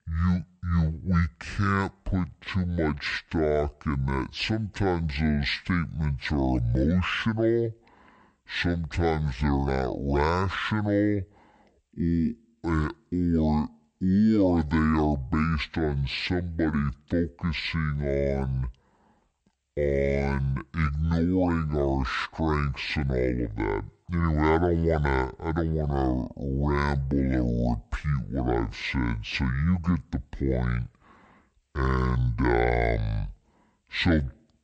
You you we can't put too much stock in that. Sometimes those statements are emotional. Sometimes they're not rational. Or or or they are based on somebody focusing on on ignoring our strengths and all of that. Anyway, I don't want to I don't want to ramble or repeat what I've said. So you get the point. And um, so